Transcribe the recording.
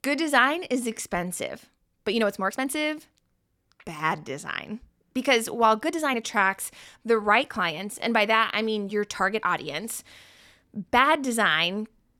good design is expensive, but you know what's more expensive? Bad design. Because while good design attracts the right clients, and by that I mean your target audience, bad design